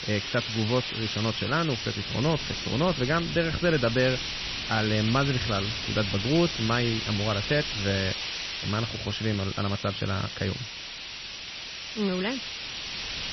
קצת תגובות ראשונות שלנו קצת יתרונות חסרונות וגם דרך זה לדבר על uh, מה זה בכלל תעודת בגרות מה היא אמורה לתת ו- ומה אנחנו חושבים על, על המצב שלה כיום. מעולה.